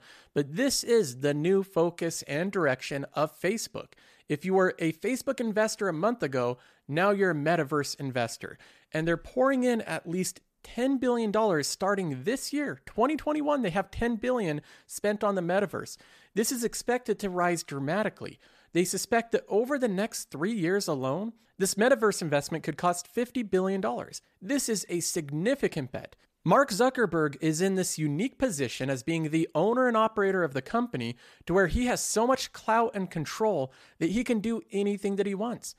But this is the new focus and direction of Facebook. If you were a Facebook investor a month ago, now you're a metaverse investor. And they're pouring in at least 10 billion dollars starting this year 2021 they have 10 billion spent on the metaverse this is expected to rise dramatically they suspect that over the next 3 years alone this metaverse investment could cost 50 billion dollars this is a significant bet Mark Zuckerberg is in this unique position as being the owner and operator of the company, to where he has so much clout and control that he can do anything that he wants.